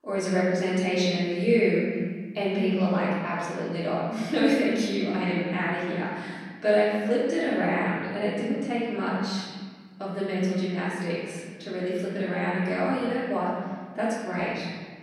or is a representation of you and people are like, absolutely not. No, thank you. I am out of here. But I flipped it around, and it didn't take much of the mental gymnastics to really flip it around and go, oh, you know what? That's great.